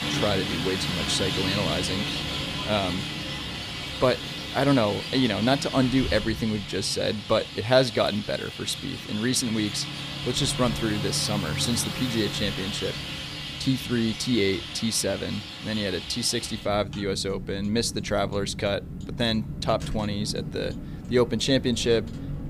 try to do way too much psychoanalyzing. Um, but I don't know, you know, not to undo everything we've just said, but it has gotten better for Speeth in recent weeks. Let's just run through this summer since the PGA championship. T3, T8, T7. And then he had a T65 at the US Open, missed the Travelers cut, but then top 20s at the the Open Championship